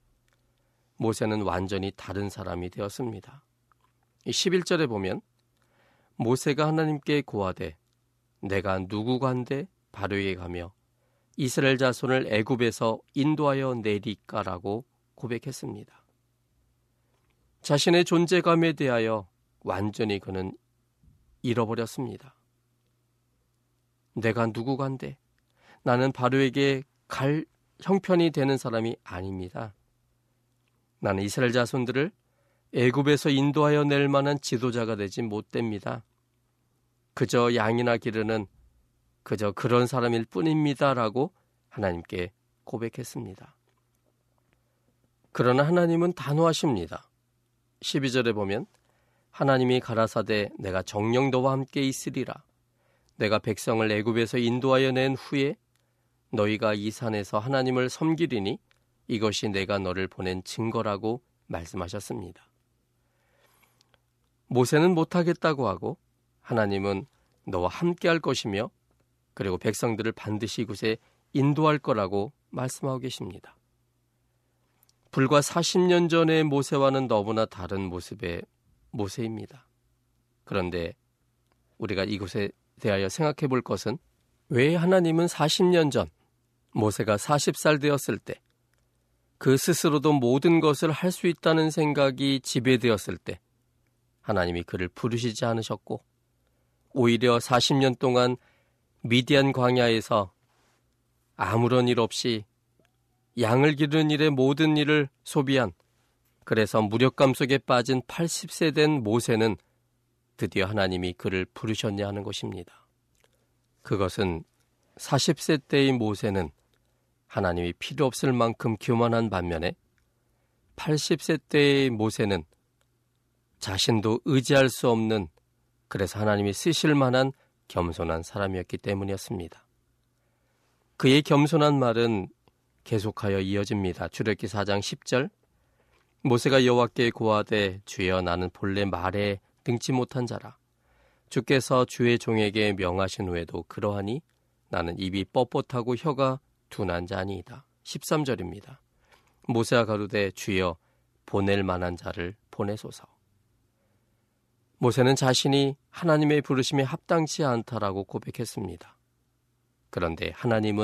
모세는 완전히 다른 사람이 되었습니다. 11절에 보면 모세가 하나님께 고하되 내가 누구간데 바로에 가며 이스라엘 자손을 애굽에서 인도하여 내리까라고 고백했습니다. 자신의 존재감에 대하여 완전히 그는 잃어버렸습니다. 내가 누구간데 나는 바로에게 갈 형편이 되는 사람이 아닙니다. 나는 이스라엘 자손들을 애굽에서 인도하여 낼 만한 지도자가 되지 못됩니다. 그저 양이나 기르는 그저 그런 사람일 뿐입니다 라고 하나님께 고백했습니다. 그러나 하나님은 단호하십니다. 12절에 보면 하나님이 가라사대 내가 정령 도와 함께 있으리라. 내가 백성을 애굽에서 인도하여 낸 후에 너희가 이 산에서 하나님을 섬기리니 이것이 내가 너를 보낸 증거라고 말씀하셨습니다. 모세는 못하겠다고 하고 하나님은 너와 함께 할 것이며 그리고 백성들을 반드시 이곳에 인도할 거라고 말씀하고 계십니다. 불과 40년 전의 모세와는 너무나 다른 모습에 모세입니다. 그런데 우리가 이곳에 대하여 생각해 볼 것은 왜 하나님은 40년 전 모세가 40살 되었을 때그 스스로도 모든 것을 할수 있다는 생각이 지배되었을 때 하나님이 그를 부르시지 않으셨고 오히려 40년 동안 미디안 광야에서 아무런 일 없이 양을 기르는 일에 모든 일을 소비한 그래서 무력감 속에 빠진 80세 된 모세는 드디어 하나님이 그를 부르셨냐 하는 것입니다. 그것은 40세 때의 모세는 하나님이 필요 없을 만큼 교만한 반면에 80세 때의 모세는 자신도 의지할 수 없는 그래서 하나님이 쓰실 만한 겸손한 사람이었기 때문이었습니다. 그의 겸손한 말은 계속하여 이어집니다. 출애굽기 4장 10절 모세가 여호와께 고하되 주여 나는 본래 말에 능치 못한 자라 주께서 주의 종에게 명하신 후에도 그러하니 나는 입이 뻣뻣하고 혀가 둔한 자니이다. 13절입니다. 모세가 로되 주여 보낼 만한 자를 보내소서. 모세는 자신이 하나님의 부르심에 합당치 않다라고 고백했습니다. 그런데